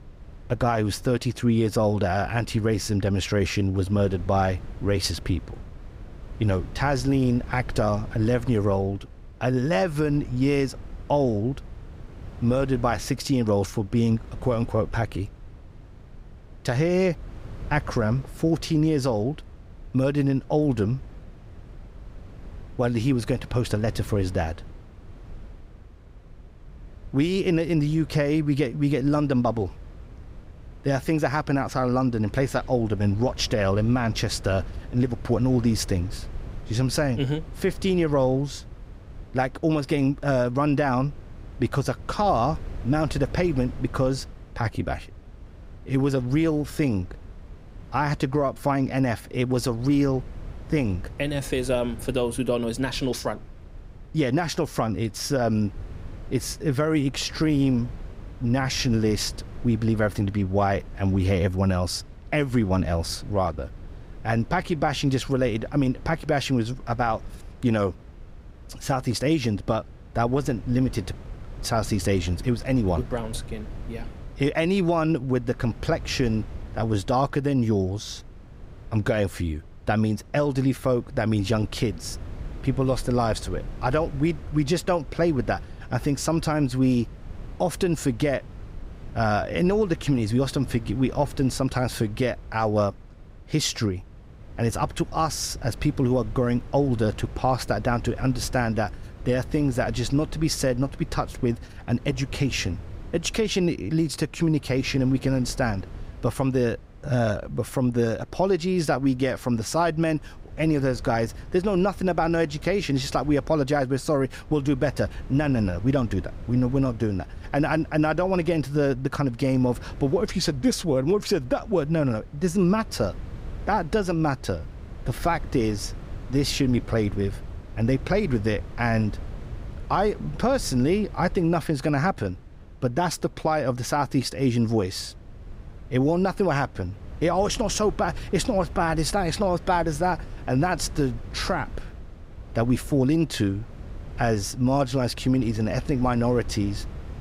A guy who's 33 years old at an anti-racism demonstration was murdered by racist people. You know, Tasleen Akhtar, 11 year old, 11 years old, murdered by a 16 year old for being a quote unquote Paki. Tahir Akram, 14 years old, murdered in Oldham while he was going to post a letter for his dad. We in the, in the UK we get we get London bubble. There are things that happen outside of London in places like Oldham, in Rochdale, in Manchester, and Liverpool, and all these things. You see what I'm saying? Mm-hmm. Fifteen-year-olds, like almost getting uh, run down because a car mounted a pavement because Paki bash. It was a real thing. I had to grow up fighting NF. It was a real thing. NF is um, for those who don't know is National Front. Yeah, National Front. It's um, it's a very extreme nationalist. We believe everything to be white, and we hate everyone else. Everyone else, rather, and paki bashing just related. I mean, paki bashing was about you know Southeast Asians, but that wasn't limited to Southeast Asians. It was anyone with brown skin, yeah. Anyone with the complexion that was darker than yours, I'm going for you. That means elderly folk. That means young kids. People lost their lives to it. I don't. We we just don't play with that. I think sometimes we often forget. Uh, in all the communities, we often, forget, we often sometimes forget our history. And it's up to us, as people who are growing older, to pass that down, to understand that there are things that are just not to be said, not to be touched with, and education. Education it leads to communication, and we can understand. But from the uh, but from the apologies that we get from the sidemen, any of those guys, there's no nothing about no education. It's just like, we apologize. We're sorry. We'll do better. No, no, no, we don't do that. We no, we're not doing that. And, and, and I don't want to get into the, the kind of game of, but what if you said this word? What if you said that word? No, no, no, it doesn't matter. That doesn't matter. The fact is this shouldn't be played with and they played with it. And I personally, I think nothing's going to happen, but that's the plight of the Southeast Asian voice. It won't. Nothing will happen. It, oh, it's not so bad. It's not as bad as that. It's not as bad as that. And that's the trap that we fall into as marginalized communities and ethnic minorities